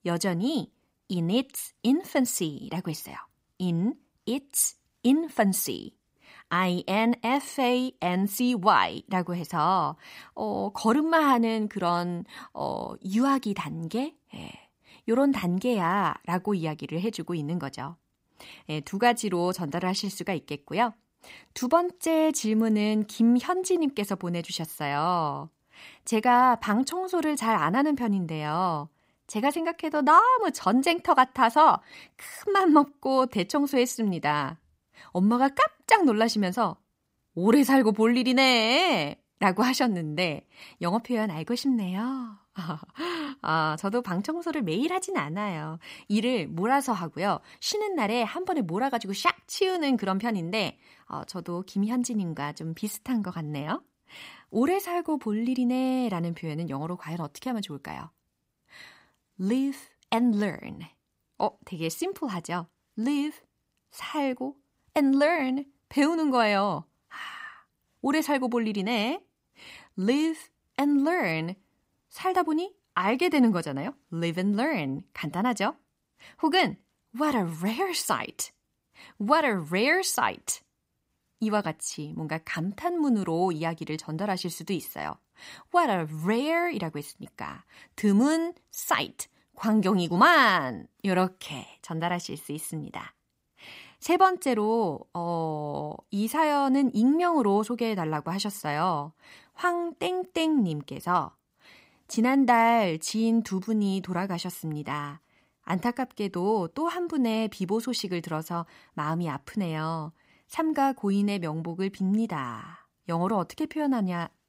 여전히 in its infancy라고 했어요. in its infancy. i n f a n c y 라고 해서 어 걸음마 하는 그런 어 유아기 단계 예. 요런 단계야라고 이야기를 해 주고 있는 거죠. 예, 두 가지로 전달을 하실 수가 있겠고요. 두 번째 질문은 김현지님께서 보내 주셨어요. 제가 방 청소를 잘안 하는 편인데요. 제가 생각해도 너무 전쟁터 같아서 큰맘 먹고 대청소했습니다. 엄마가 깜짝 놀라시면서, 오래 살고 볼 일이네! 라고 하셨는데, 영어 표현 알고 싶네요. 아 저도 방청소를 매일 하진 않아요. 일을 몰아서 하고요. 쉬는 날에 한 번에 몰아가지고 샥 치우는 그런 편인데, 어, 저도 김현지님과 좀 비슷한 것 같네요. 오래 살고 볼 일이네! 라는 표현은 영어로 과연 어떻게 하면 좋을까요? live and learn. 어, 되게 심플하죠. live 살고 and learn 배우는 거예요. 아, 오래 살고 볼 일이네. live and learn 살다 보니 알게 되는 거잖아요. live and learn. 간단하죠? 혹은 what a rare sight. what a rare sight. 이와 같이 뭔가 감탄문으로 이야기를 전달하실 수도 있어요. What a rare 이라고 했으니까 드문, sight, 광경이구만! 이렇게 전달하실 수 있습니다. 세 번째로, 어, 이 사연은 익명으로 소개해 달라고 하셨어요. 황땡땡님께서 지난달 지인 두 분이 돌아가셨습니다. 안타깝게도 또한 분의 비보 소식을 들어서 마음이 아프네요. (3가) 고인의 명복을 빕니다 영어로 어떻게 표현하냐